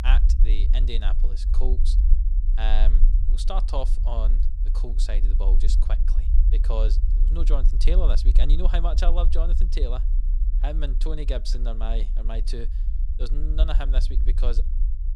at the Indianapolis Colts. Um we'll start off on the Colts side of the ball just quickly, because there was no Jonathan Taylor this week. And you know how much I love Jonathan Taylor. Him and Tony Gibson are my are my two. There was none of him this week because